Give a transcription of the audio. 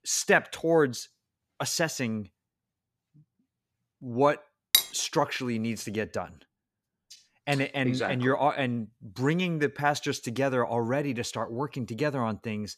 step towards assessing what structurally needs to get done, and and, exactly. and and you're and bringing the pastors together already to start working together on things,